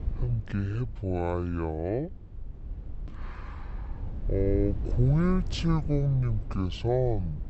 함께 해보아요. 어, 0170